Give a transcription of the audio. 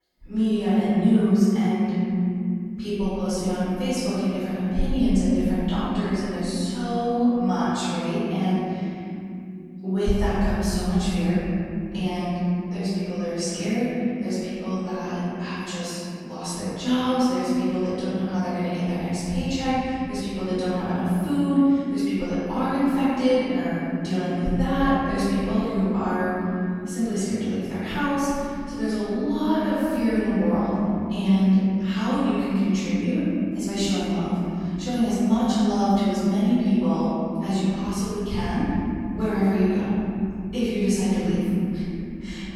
media and news and people posting on Facebook and different opinions and different doctors. And there's so much, right? And with that comes so much fear. And there's people that are scared. There's people that have just lost their jobs. There's people that don't know how they're going to get their next paycheck. There's people that don't have enough food. There's people that are infected and are dealing with that. There's people who are simply scared to leave their house. So there's a lot of fear in the world. And how you can contribute is by showing love, showing as much love to as many people as you possibly can wherever you go if you decide to leave